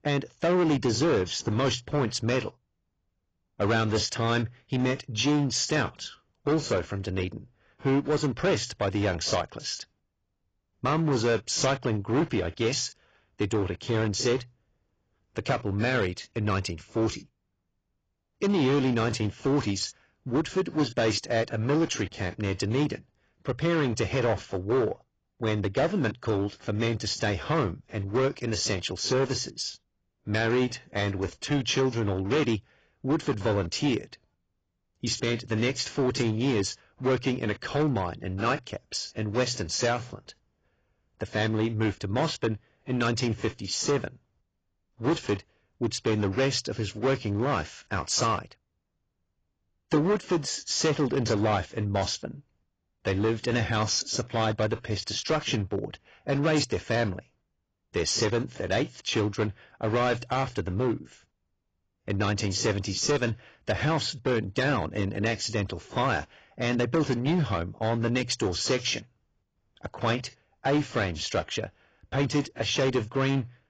and thoroughly deserves the most points medal around this time he met jean stout also from dunedin who was impressed by the young cyclist mum was a cycling groupie i guess their daughter karen said the couple married in 1940. In the early 1940s, Woodford was based at a military camp near Dunedin, preparing to head off for war, when the government called for men to stay home and work in essential services. Married and with two children already, Woodford volunteered. He spent the next 14 years working in a coal mine in nightcaps in Western Southland. The family moved to Mossburn in 1957. Woodford would spend the rest of his working life outside. The Woodfords settled into life in Mossman. They lived in a house supplied by the Pest Destruction Board and raised their family. Their seventh and eighth children arrived after the move. In 1977, the house burnt down in an accidental fire, and they built a new home on the next door section, a quaint A-frame structure, painted a shade of green.